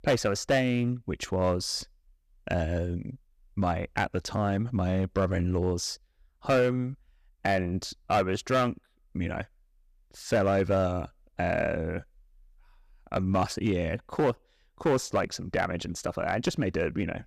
Place I was staying, which was um, my at the time my brother in law's home, and I was drunk. You know, fell over uh, a must, yeah, caused caused like some damage and stuff like that. I just made a you know